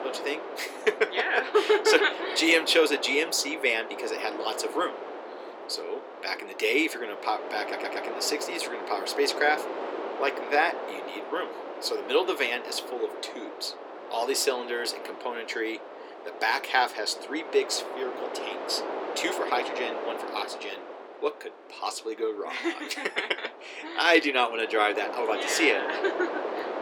don't you think? Yeah. so, GM chose a GMC van because it had lots of room. So, back in the day, if you're going to power, back in the 60s, you're going to power a spacecraft like that, you need room. So, the middle of the van is full of tubes, all these cylinders and componentry. The back half has three big spherical tanks two for hydrogen, one for oxygen. What could possibly go wrong? i do not want to drive that i would like yeah. to see it